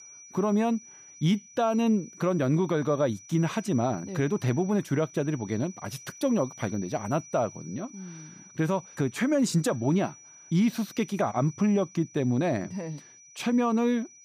그러면 있다는 그런 연구 결과가 있긴 하지만 네. 그래도 대부분의 주력자들이 보기에는 아직 특정력이 발견되지 않았다 하거든요. 음. 그래서 그 최면이 진짜 뭐냐. 이 수수께끼가 안 풀렸기 때문에 네. 최면을